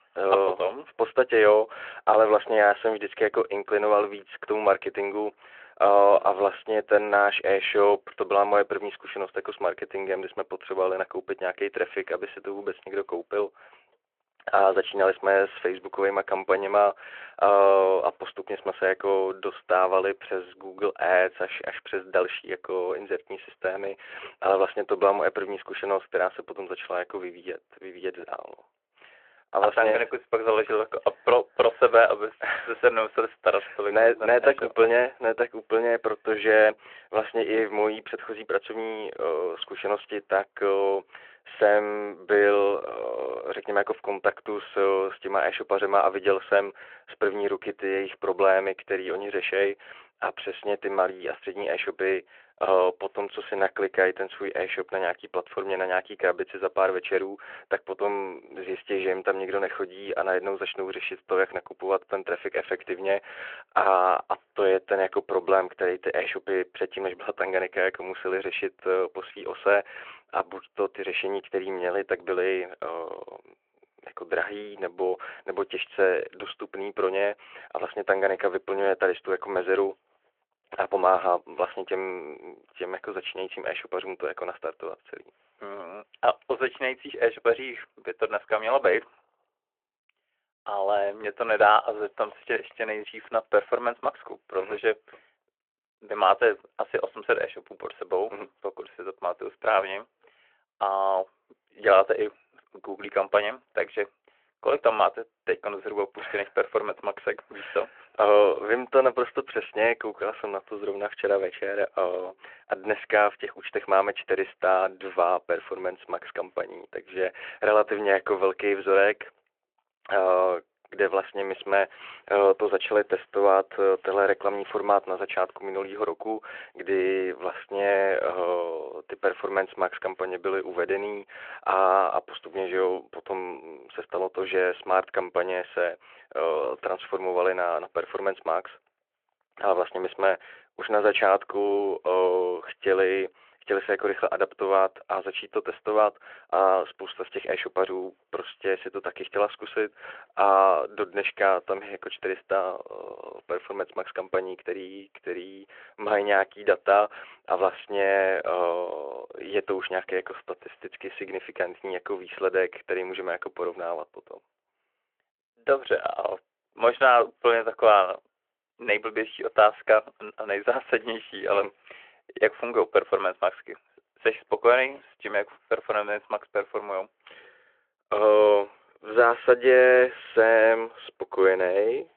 Jo, a potom? V podstatě jo, ale vlastně já jsem vždycky jako inklinoval víc k tomu marketingu mm. a vlastně ten náš e-shop, to byla moje první zkušenost jako s marketingem, kdy jsme potřebovali nakoupit nějaký trafik, aby si to vůbec někdo koupil, a začínali jsme s facebookovými kampaněmi a postupně jsme se jako dostávali přes Google Ads až, až, přes další jako insertní systémy, ale vlastně to byla moje první zkušenost, která se potom začala jako vyvíjet, vyvíjet dál. No. A tak vlastně... jsem pak založil jako pro, pro sebe, abyste se se mnou starat tolik. Ne ne e-shop. tak úplně, ne tak úplně, protože vlastně i v mojí předchozí pracovní o, zkušenosti tak o, jsem byl, o, řekněme jako v kontaktu s, o, s těma e shopařema a viděl jsem z první ruky ty jejich problémy, které oni řešejí a přesně ty malí a střední e-shopy potom, co si naklikají ten svůj e-shop na nějaký platformě, na nějaký krabici za pár večerů, tak potom zjistí, že jim tam nikdo nechodí a najednou začnou řešit to, jak nakupovat ten trafik efektivně a, a, to je ten jako problém, který ty e-shopy předtím, než byla Tanganika, jako museli řešit po svý ose a buď to ty řešení, které měly, tak byly drahé jako drahý nebo, nebo, těžce dostupný pro ně a vlastně Tanganyka vyplňuje tady tu jako mezeru a pomáhá vlastně těm, těm jako začínajícím e-shopařům to jako nastartovat celý. Mm, a o začínajících e-shopařích by to dneska mělo být, ale mě to nedá a zeptám se tě ještě nejdřív na Performance Maxku, protože mm-hmm. vy máte asi 800 e-shopů pod sebou, mm-hmm. pokud si to pamatuju správně, a děláte i Google kampaně, takže Kolik tam máte teď zhruba opuštěných performance maxek, víš to? O, vím to naprosto přesně, koukal jsem na to zrovna včera večer o, a dneska v těch účtech máme 402 performance max kampaní, takže relativně jako velký vzorek. O, kde vlastně my jsme to začali testovat, tenhle reklamní formát na začátku minulého roku, kdy vlastně ty Performance Max kampaně byly uvedeny a, postupně, že jo, potom se stalo to, že Smart kampaně se transformovaly na, na Performance Max, ale vlastně my jsme už na začátku chtěli chtěli se jako rychle adaptovat a začít to testovat a spousta z těch e shopařů prostě si to taky chtěla zkusit a do dneška tam je jako 400 uh, performance max kampaní, který, který mají nějaký data a vlastně uh, je to už nějaký jako statisticky signifikantní jako výsledek, který můžeme jako porovnávat potom. Dobře a možná úplně taková nejblbější otázka a nejzásadnější, ale hmm. Jak fungují Performance Max? Jsi spokojený s tím, jak Performance Max performují? v zásadě jsem spokojený,